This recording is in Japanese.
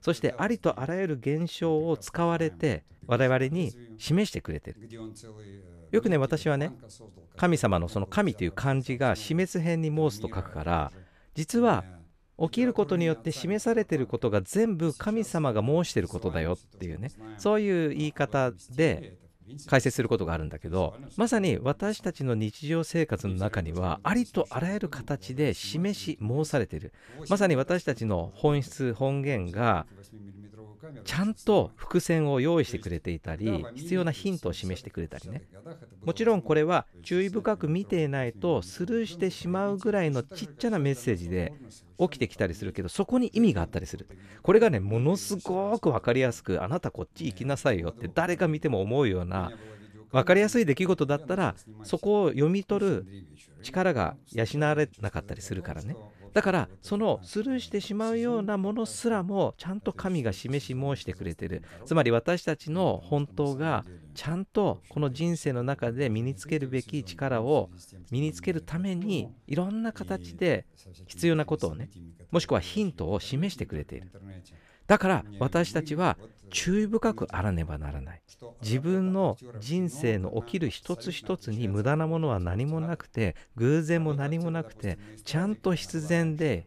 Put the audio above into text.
そしてありとあらゆる現象を使われて、我々に示してくれてる。よくね、私はね、神様のその神という漢字が死滅編に申すと書くから、実は、起きることによって示されていることが全部神様が申していることだよっていうねそういう言い方で解説することがあるんだけどまさに私たちの日常生活の中にはありとあらゆる形で示し申されているまさに私たちの本質、本源がちゃんと伏線を用意してくれていたり必要なヒントを示してくれたりねもちろんこれは注意深く見ていないとスルーしてしまうぐらいのちっちゃなメッセージで起きてきてたりするけどそこに意味があったりするこれがねものすごく分かりやすくあなたこっち行きなさいよって誰が見ても思うような分かりやすい出来事だったらそこを読み取る力が養われなかったりするからねだからそのスルーしてしまうようなものすらもちゃんと神が示し申してくれてるつまり私たちの本当がちゃんとこの人生の中で身につけるべき力を身につけるためにいろんな形で必要なことをね、もしくはヒントを示してくれている。だから私たちは注意深くあらねばならない。自分の人生の起きる一つ一つに無駄なものは何もなくて、偶然も何もなくて、ちゃんと必然で